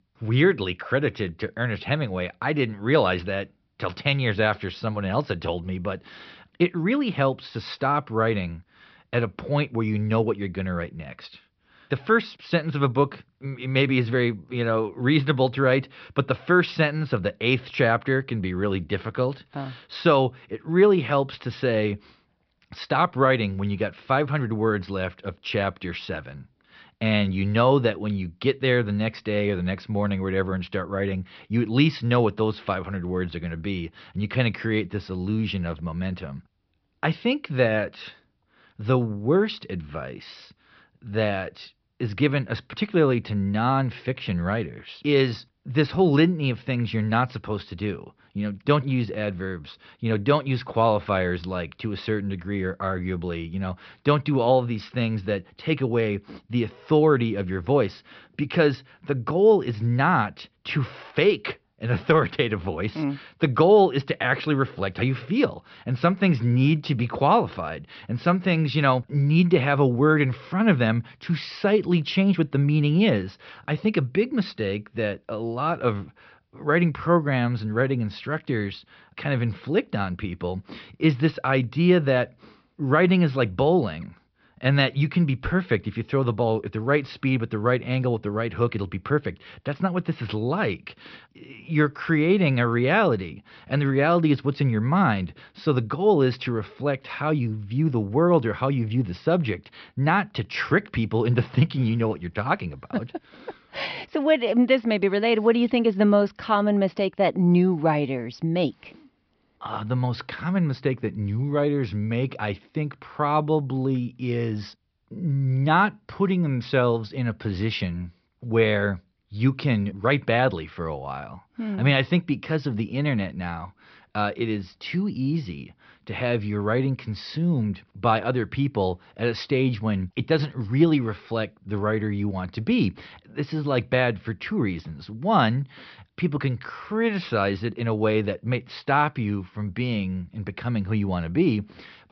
weirdly credited to ernest hemingway i didn't realize that till 10 years after someone else had told me but it really helps to stop writing at a point where you know what you're going to write next the first sentence of a book maybe is very you know reasonable to write but the first sentence of the eighth chapter can be really difficult uh. so it really helps to say stop writing when you got 500 words left of chapter 7 and you know that when you get there the next day or the next morning or whatever and start writing, you at least know what those 500 words are going to be. And you kind of create this illusion of momentum. I think that the worst advice that is given, particularly to nonfiction writers, is this whole litany of things you're not supposed to do you know don't use adverbs you know don't use qualifiers like to a certain degree or arguably you know don't do all of these things that take away the authority of your voice because the goal is not to fake an authoritative voice mm. the goal is to actually reflect how you feel and some things need to be qualified and some things you know need to have a word in front of them to slightly change what the meaning is i think a big mistake that a lot of writing programs and writing instructors kind of inflict on people is this idea that writing is like bowling and that you can be perfect if you throw the ball at the right speed, with the right angle, with the right hook, it'll be perfect. That's not what this is like. You're creating a reality, and the reality is what's in your mind. So the goal is to reflect how you view the world or how you view the subject, not to trick people into thinking you know what you're talking about. so, what, this may be related. What do you think is the most common mistake that new writers make? Uh, the most common mistake that new writers make, I think, probably is not putting themselves in a position where you can write badly for a while. Hmm. I mean, I think because of the internet now, uh, it is too easy to have your writing consumed by other people at a stage when it doesn't really reflect the writer you want to be this is like bad for two reasons one people can criticize it in a way that might stop you from being and becoming who you want to be